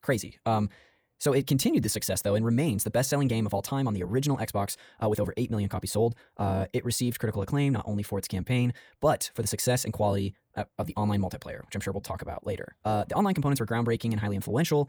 crazy um, so it continued the success though and remains the best-selling game of all time on the original xbox uh, with over 8 million copies sold, uh, it received critical acclaim not only for its campaign but for the success and quality of, of the online multiplayer, which I'm sure we'll talk about later. Uh, the online components were groundbreaking and highly influential,